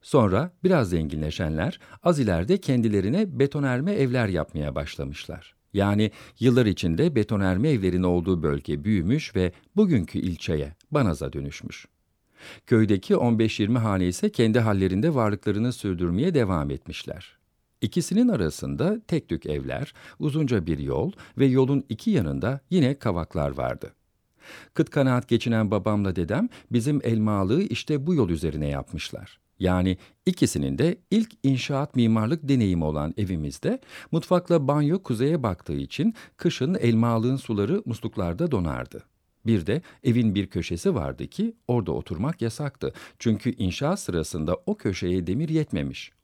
Sonra biraz zenginleşenler az ileride kendilerine betonerme evler yapmaya başlamışlar. Yani yıllar içinde betonerme evlerin olduğu bölge büyümüş ve bugünkü ilçeye, Banaz'a dönüşmüş. Köydeki 15-20 hane ise kendi hallerinde varlıklarını sürdürmeye devam etmişler. İkisinin arasında tek tük evler, uzunca bir yol ve yolun iki yanında yine kavaklar vardı. Kıt kanaat geçinen babamla dedem bizim elmalığı işte bu yol üzerine yapmışlar. Yani ikisinin de ilk inşaat mimarlık deneyimi olan evimizde mutfakla banyo kuzeye baktığı için kışın elmalığın suları musluklarda donardı. Bir de evin bir köşesi vardı ki orada oturmak yasaktı. Çünkü inşaat sırasında o köşeye demir yetmemiş,